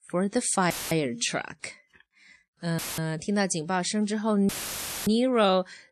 for the fire truck. 听到警报声之后, Nero